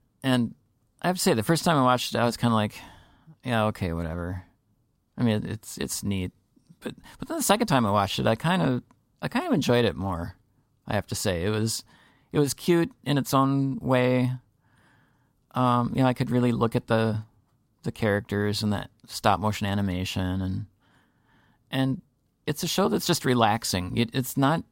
And I have to say, the first time I watched it, I was kind of like, yeah, okay, whatever. I mean, it's, it's neat. But, but then the second time I watched it, I kind of, I kind of enjoyed it more. I have to say, it was, it was cute in its own way. Um, you know, I could really look at the, the characters and that stop motion animation and, and, it's a show that's just relaxing. It, it's not,